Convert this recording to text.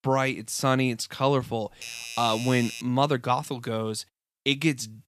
bright, it's sunny, it's colorful. Uh, when Mother Gothel goes it gets